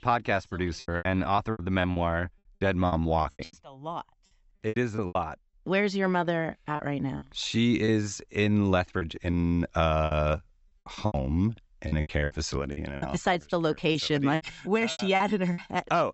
podcast so producer good. and author of the memoir. Dead mom walking. It's just a lot. It is a lot. Where's your mother at right now? She is in Lethbridge, in a home, in a care facility, in an. But besides the location, like where um, she at in her head? Oh, uh